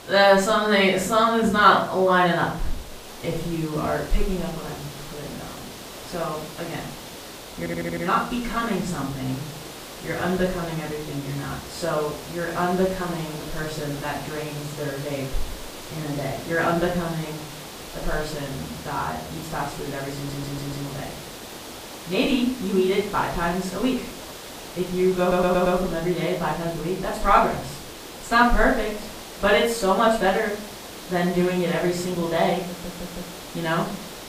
something. Something's not lining up if you are picking up what I'm putting down. So, again, you're not becoming something, you're unbecoming everything you're not. So, you're unbecoming the person that drains their vape in a day. You're unbecoming the person that eats fast food every single day. Maybe you eat it 5 times a week. If you go from every day to 5 times a week, that's progress. It's not perfect, but it's so much better than doing it every single day, you know?